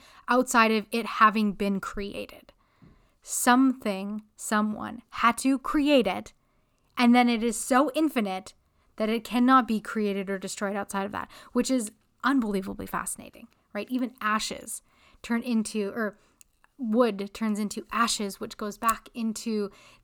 outside of it having been created. Something, someone had to create it, and then it is so infinite that it cannot be created or destroyed outside of that, which is unbelievably fascinating. Right? Even ashes turn into, or wood turns into ashes which goes back into